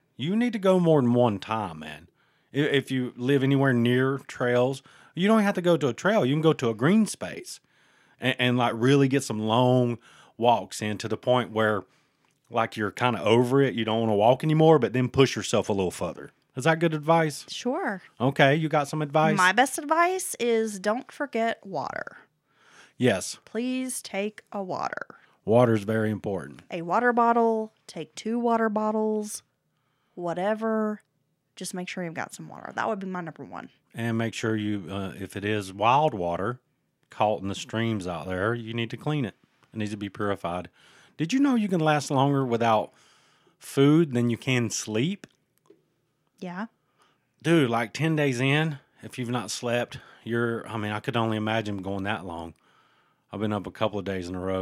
you need to go more than one time, man. If you live anywhere near trails, you don't have to go to a trail. You can go to a green space, and, and like really get some long walks into the point where, like, you're kind of over it. You don't want to walk anymore, but then push yourself a little further. Is that good advice? Sure. Okay, you got some advice. My best advice is don't forget water. Yes. Please take a water. Water is very important. A water bottle, take two water bottles, whatever. Just make sure you've got some water. That would be my number one. And make sure you, uh, if it is wild water caught in the streams out there, you need to clean it. It needs to be purified. Did you know you can last longer without food than you can sleep? Yeah. Dude, like 10 days in, if you've not slept, you're, I mean, I could only imagine going that long. I've been up a couple of days in a